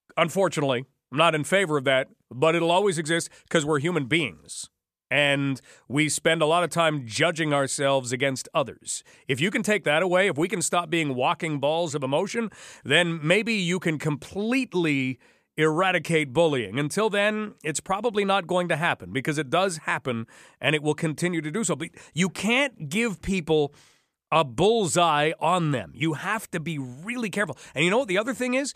unfortunately i'm not in favor of that but it'll always exist because we're human beings and we spend a lot of time judging ourselves against others if you can take that away if we can stop being walking balls of emotion then maybe you can completely eradicate bullying until then it's probably not going to happen because it does happen and it will continue to do so but you can't give people a bullseye on them. You have to be really careful. And you know what? The other thing is,